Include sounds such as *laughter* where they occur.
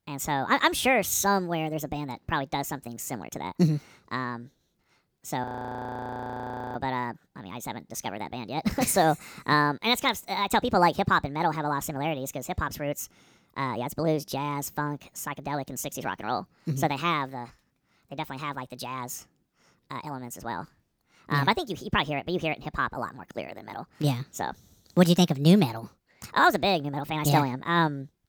and so i'm sure somewhere there's a band that probably does something similar to that mm-hmm. um, so but uh i mean i just haven't discovered that band yet *laughs* so um, and that's kind of i tell people like hip-hop and metal have a lot of similarities because hip-hop's roots uh, yeah, it's blues, jazz, funk, psychedelic, and '60s rock and roll. Mm-hmm. So they have the, they definitely have like the jazz uh, elements as well. Uh, yeah. But I think you you probably hear it, but you hear it in hip hop a lot more clearer than metal. Yeah. So, what do you think of new metal? Oh, I was a big new metal fan. I yeah. still am. Um,